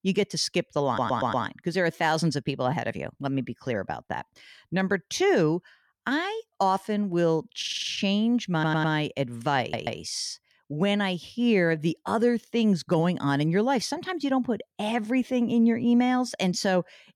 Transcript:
you get to skip the line because there are thousands of people ahead of you. Let me be clear about that. Number two, I often will change my advice when I hear the other things going on in your life. Sometimes you don't put everything in your emails. And so